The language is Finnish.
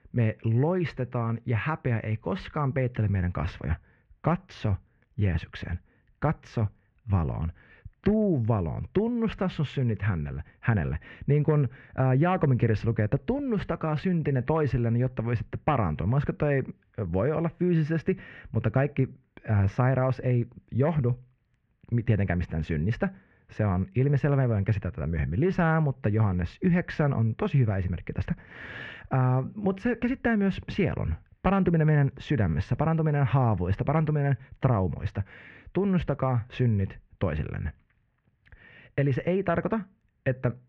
me loistetaan ja häpeä ei koskaan peittele meidän kasvoja. Katso Jeesukseen, katso valoon. Tuu valoon, tunnusta sun synnit hänelle. hänelle. Niin kuin Jaakomin kirjassa lukee, että tunnustakaa syntinne toisille, jotta voisitte parantua. Mä ei voi olla fyysisesti, mutta kaikki sairaus ei johdu tietenkään mistään synnistä, se on ilmiselvä, ja voin käsitellä tätä myöhemmin lisää, mutta Johannes 9 on tosi hyvä esimerkki tästä. Ä, mutta se käsittää myös sielun. Parantuminen meidän sydämessä, parantuminen haavoista, parantuminen traumoista. Tunnustakaa synnit toisillenne. Eli se ei tarkoita, että